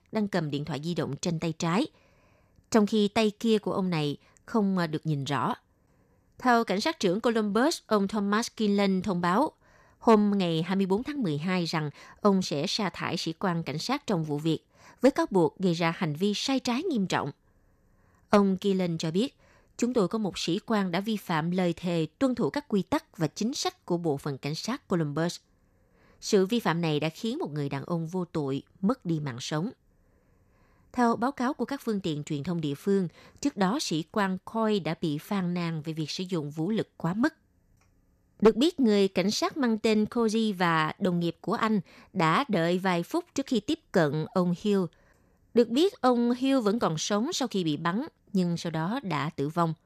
đang cầm điện thoại di động trên tay trái, trong khi tay kia của ông này không được nhìn rõ. Theo cảnh sát trưởng Columbus, ông Thomas Kielen thông báo, hôm ngày 24 tháng 12 rằng ông sẽ sa thải sĩ quan cảnh sát trong vụ việc với cáo buộc gây ra hành vi sai trái nghiêm trọng. Ông Kielen cho biết, chúng tôi có một sĩ quan đã vi phạm lời thề tuân thủ các quy tắc và chính sách của bộ phận cảnh sát Columbus. Sự vi phạm này đã khiến một người đàn ông vô tội mất đi mạng sống. Theo báo cáo của các phương tiện truyền thông địa phương, trước đó sĩ quan Choi đã bị phàn nàn về việc sử dụng vũ lực quá mức. Được biết, người cảnh sát mang tên Koji và đồng nghiệp của anh đã đợi vài phút trước khi tiếp cận ông Hill. Được biết, ông Hill vẫn còn sống sau khi bị bắn, nhưng sau đó đã tử vong.